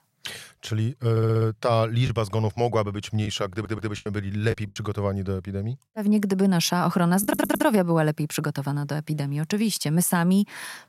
Czyli ta liczba zgonów mogłaby być mniejsza, gdybyśmy byli lepiej przygotowani do epidemii? Pewnie, gdyby nasza ochrona zdrowia była lepiej przygotowana do epidemii, oczywiście. My sami